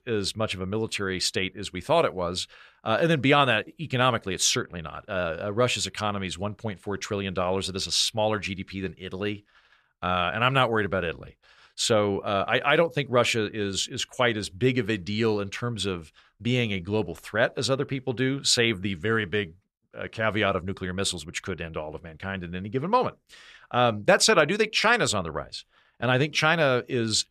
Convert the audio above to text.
as much of a military state as we thought it was. Uh, and then beyond that, economically, it's certainly not. Uh, uh, Russia's economy is 1.4 trillion dollars. It is a smaller GDP than Italy, uh, and I'm not worried about Italy. So uh, I, I don't think Russia is is quite as big of a deal in terms of being a global threat as other people do. Save the very big a caveat of nuclear missiles which could end all of mankind in any given moment. Um, that said, i do think china's on the rise, and i think china is